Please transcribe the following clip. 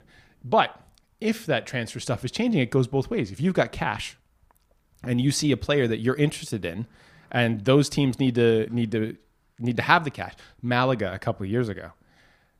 But if that transfer stuff is changing, it goes both ways. If you've got cash, and you see a player that you're interested in, and those teams need to need to. Need to have the cash. Malaga, a couple of years ago.